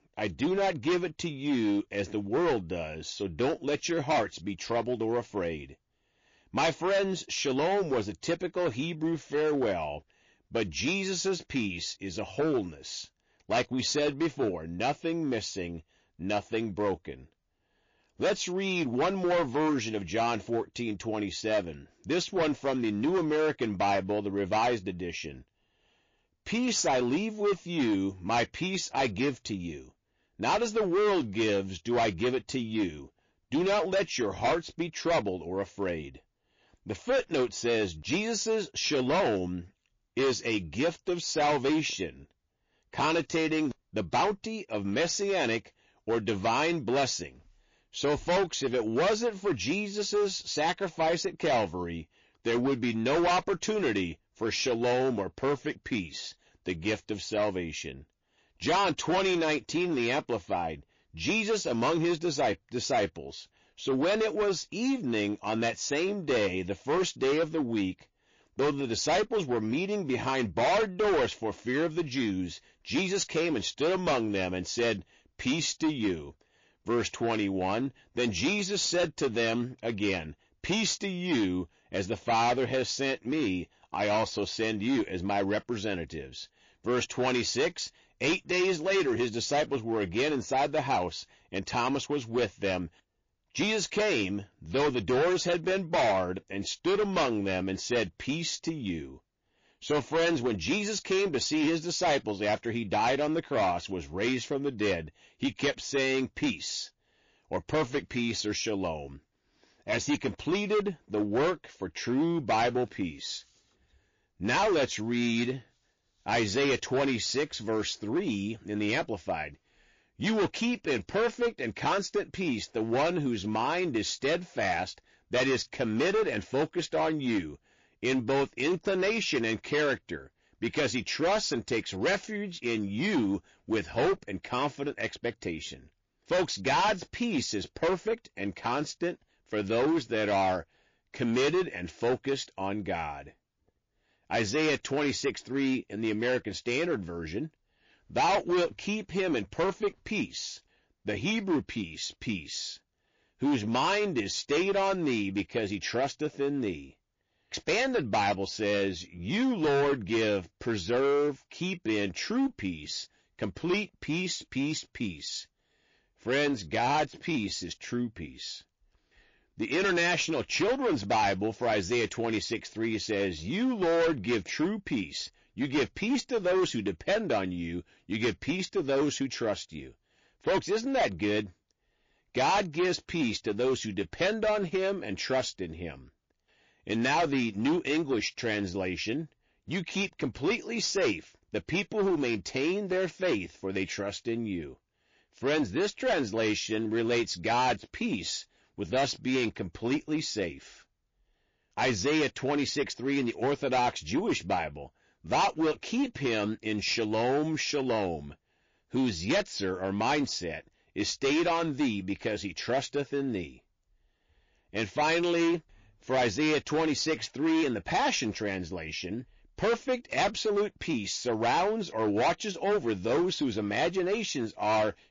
I do not give it to you as the world does, so don't let your hearts be troubled or afraid. My friends, shalom was a typical Hebrew farewell, but Jesus' peace is a wholeness. Like we said before, nothing missing, nothing broken. Let's read one more version of John fourteen twenty seven, this one from the New American Bible, the revised edition. Peace I leave with you, my peace I give to you. Not as the world gives, do I give it to you. Do not let your hearts be troubled or afraid. The footnote says Jesus' shalom is a gift of salvation, connotating the bounty of messianic or divine blessing. So folks if it wasn't for Jesus' sacrifice at Calvary there would be no opportunity for shalom or perfect peace the gift of salvation John 20:19 the amplified Jesus among his disciples so when it was evening on that same day the first day of the week though the disciples were meeting behind barred doors for fear of the Jews Jesus came and stood among them and said peace to you Verse 21, then Jesus said to them again, Peace to you, as the Father has sent me, I also send you as my representatives. Verse 26, eight days later, his disciples were again inside the house, and Thomas was with them. Jesus came, though the doors had been barred, and stood among them and said, Peace to you. So, friends, when Jesus came to see his disciples after he died on the cross, was raised from the dead, he kept saying peace, or perfect peace, or shalom, as he completed the work for true Bible peace. Now let's read Isaiah 26, verse 3 in the Amplified You will keep in perfect and constant peace the one whose mind is steadfast, that is, committed and focused on you. In both inclination and character, because he trusts and takes refuge in you with hope and confident expectation. Folks, God's peace is perfect and constant for those that are committed and focused on God. Isaiah 26 3 in the American Standard Version Thou wilt keep him in perfect peace, the Hebrew peace, peace, whose mind is stayed on thee because he trusteth in thee. Expanded Bible says, You, Lord, give, preserve, keep in true peace, complete peace, peace, peace. Friends, God's peace is true peace. The International Children's Bible for Isaiah 26:3 says, You, Lord, give true peace. You give peace to those who depend on you. You give peace to those who trust you. Folks, isn't that good? God gives peace to those who depend on him and trust in him. And now, the New English translation you keep completely safe the people who maintain their faith, for they trust in you. Friends, this translation relates God's peace with us being completely safe. Isaiah 26 3 in the Orthodox Jewish Bible, thou wilt keep him in shalom, shalom, whose yetzer or mindset is stayed on thee because he trusteth in thee. And finally, for isaiah 26:3 in the passion translation perfect absolute peace surrounds or watches over those whose imaginations are